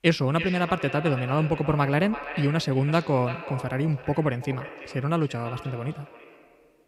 eso Una primera parte tal vez dominada un poco por McLaren Y una segunda con, con Ferrari un poco por encima Será una lucha bastante bonita